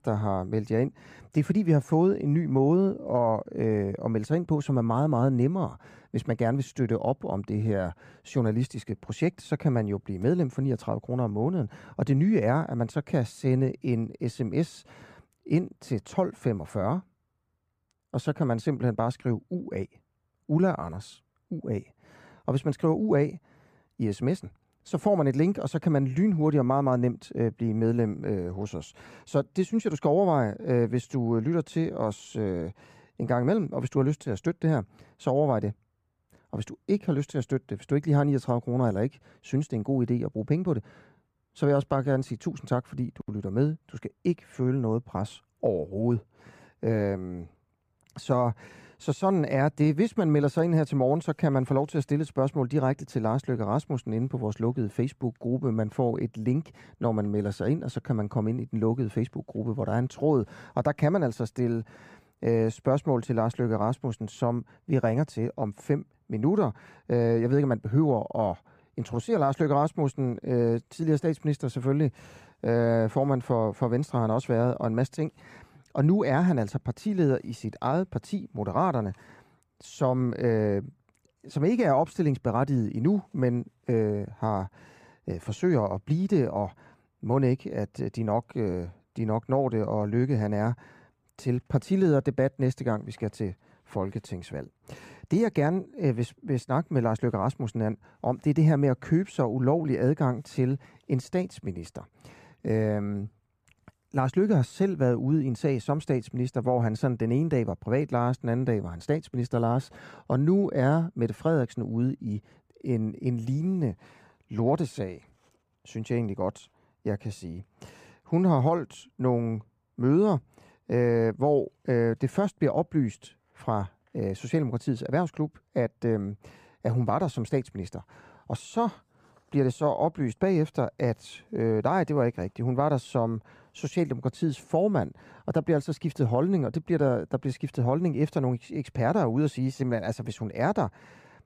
der har meldt jer ind. Det er fordi, vi har fået en ny måde at, øh, at melde sig ind på, som er meget, meget nemmere. Hvis man gerne vil støtte op om det her journalistiske projekt, så kan man jo blive medlem for 39 kroner om måneden. Og det nye er, at man så kan sende en sms ind til 1245, og så kan man simpelthen bare skrive UA. Ulla Anders. UA. Og hvis man skriver UA i sms'en, så får man et link, og så kan man lynhurtigt og meget, meget nemt øh, blive medlem øh, hos os. Så det synes jeg, du skal overveje, øh, hvis du lytter til os øh, en gang imellem. Og hvis du har lyst til at støtte det her, så overvej det. Og hvis du ikke har lyst til at støtte det, hvis du ikke lige har 39 kroner eller ikke, synes det er en god idé at bruge penge på det, så vil jeg også bare gerne sige tusind tak, fordi du lytter med. Du skal ikke føle noget pres overhovedet. Øhm. Så, så sådan er det. Hvis man melder sig ind her til morgen, så kan man få lov til at stille et spørgsmål direkte til Lars Løkke Rasmussen inde på vores lukkede Facebook-gruppe. Man får et link, når man melder sig ind, og så kan man komme ind i den lukkede Facebook-gruppe, hvor der er en tråd. Og der kan man altså stille øh, spørgsmål til Lars Løkke Rasmussen, som vi ringer til om fem minutter. Øh, jeg ved ikke, om man behøver at introducere Lars Løkke Rasmussen. Øh, tidligere statsminister selvfølgelig, øh, formand for, for Venstre har han også været, og en masse ting. Og nu er han altså partileder i sit eget parti, Moderaterne, som, øh, som ikke er opstillingsberettiget endnu, men øh, har øh, forsøger at blive det, og må ikke, at de nok, øh, de nok når det, og lykke han er til partilederdebat næste gang, vi skal til folketingsvalg. Det jeg gerne øh, vil, vil snakke med Lars Løkke Rasmussen om, det er det her med at købe sig ulovlig adgang til en statsminister. Øh, Lars Lykke har selv været ude i en sag som statsminister, hvor han sådan den ene dag var privat Lars, den anden dag var han statsminister Lars, og nu er Mette Frederiksen ude i en, en lignende lortesag, synes jeg egentlig godt, jeg kan sige. Hun har holdt nogle møder, øh, hvor øh, det først bliver oplyst fra øh, Socialdemokratiets erhvervsklub, at, øh, at hun var der som statsminister, og så bliver det så oplyst bagefter, at øh, nej, det var ikke rigtigt. Hun var der som Socialdemokratiets formand, og der bliver altså skiftet holdning, og det bliver der, der bliver skiftet holdning efter nogle eksperter er ude og sige, simpelthen, altså hvis hun er der